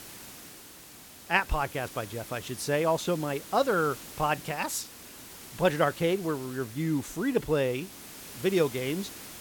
at podcast by Jeff, I should say. Also my other podcasts, Budget Arcade, where we review free-to-play video games